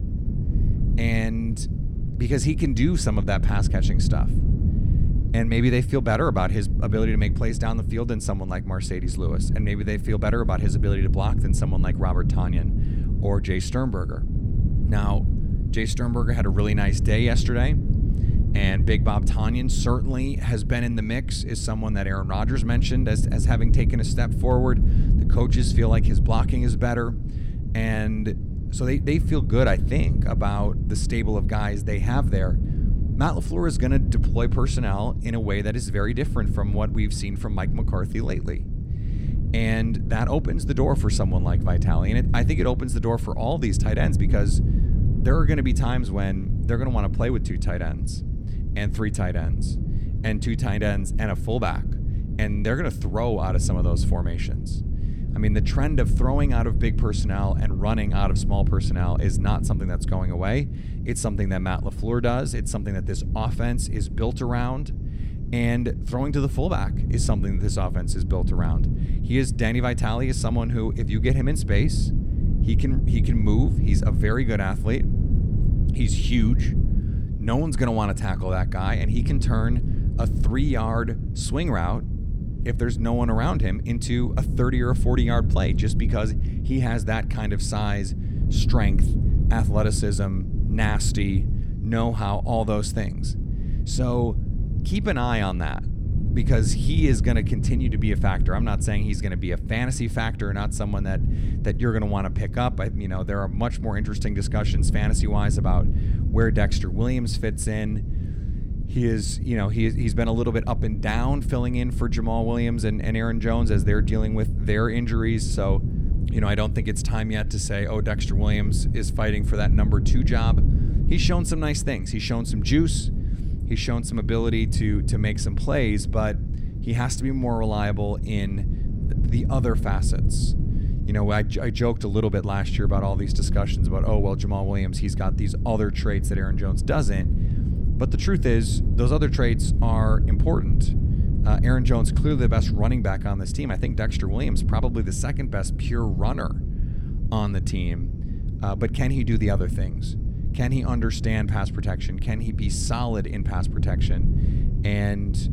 And because he can do some of that pass catching stuff. And maybe they feel better about his ability to make plays down the field than someone like Mercedes Lewis. And maybe they feel better about his ability to block than someone like Robert Tanyan or Jay Sternberger. Now, Jay Sternberger had a really nice day yesterday. And Big Bob Tanyan certainly has been in the mix, is someone that Aaron Rodgers mentioned as, as having taken a step forward. The coaches feel like his blocking is better. And so they, they feel good, I think, about the stable of guys they have there. Matt LaFleur is going to deploy personnel in a way that is very different from what we've seen from Mike McCarthy lately. And that opens the door for someone like Vitaly. And it, I think it opens the door for all these tight ends because there are going to be times when they're going to want to play with two tight ends and three tight ends and two tight ends and a fullback and they're going to throw out of some of those formations. I mean, the trend of throwing out of big personnel and running out of small personnel is not something that's going away. It's something that Matt LaFleur does. It's something that this offense is built around and throwing to the fullback is something that this offense is built around. He is Danny Vitali is someone who if you get him in space, he can he can move. He's a very good athlete. He's huge. No one's gonna to want to tackle that guy, and he can turn a three-yard swing route if there's no one around him into a 30 or a 40-yard play just because he has that kind of size, strength, athleticism, nasty, know-how, all those things. So keep an eye on that because he is gonna to continue to be a factor. I'm not saying he's gonna be a fantasy factor, not someone that that you're gonna to want to pick up. I you know, there are much more interesting discussions fantasy-wise about where Dexter Williams fits in. He is, you know, he he's been a little bit up and down filling in for Jamal Williams and Aaron Jones as they're dealing with their injuries. So, you know, I don't think it's time yet to say, oh, Dexter Williams is fighting for that number two job. He's shown some nice things. He's shown some juice. He's shown some ability to to make some plays, but he has to be more reliable in the other facets. You know, I, j- I joked a little bit last year about all these discussions about, oh, well, Jamal Williams, he's got these other traits that Aaron Jones doesn't. But the truth is, those other traits are important. Uh, Aaron Jones, clearly the best running back on this team. I think Dexter Williams, probably the second best pure runner on the team. Uh, but can he do the other things? Can he understand pass protection? Can he be solid in pass protection? And